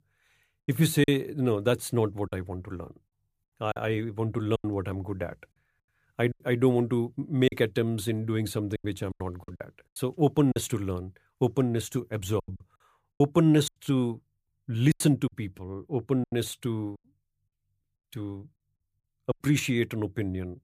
if you say, No, that's not what I want to learn. I, I want to learn what I'm good at. I, I don't want to make attempts in doing something which I'm not good at. So, openness to learn openness to absorb openness to listen to people openness to to appreciate an opinion